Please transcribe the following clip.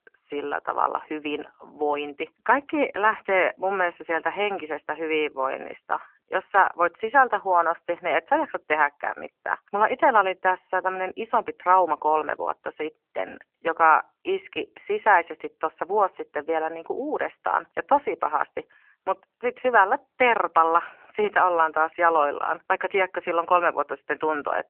sillä tavalla hyvinvointi. Kaikki lähtee mun mielestä sieltä henkisestä hyvinvoinnista. Jos sä voit sisältä huonosti, niin et sä jaksa tehdäkään mitään. Mulla itellä oli tässä tämmöinen isompi trauma kolme vuotta sitten, joka iski sisäisesti tuossa vuosi sitten vielä niin kuin uudestaan ja tosi pahasti. Mutta sitten hyvällä terpalla siitä ollaan taas jaloillaan. Vaikka tiekö silloin kolme vuotta sitten tuntui,